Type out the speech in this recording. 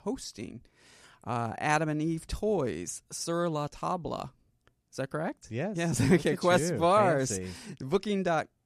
hosting uh, adam and eve toys sur la Tabla. is that correct yes yes okay Quest you. bars Fancy.